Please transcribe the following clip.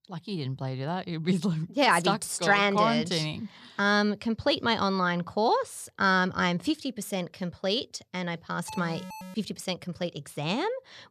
Lucky you didn't play do that. You'd be like Yeah, I got stranded. Um, complete my online course. Um, I am 50% complete and I passed my 50% complete exam,